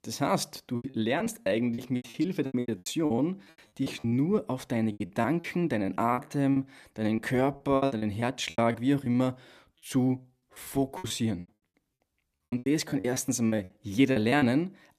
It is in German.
Das heißt, du lernst eigentlich mit Hilfe der Meditation, dich nur auf deine Gedanken, deinen Atem, deinen Körper, deinen Herzschlag wie auch immer zu fokussieren. Und das kann erstens einmal jeder lernen,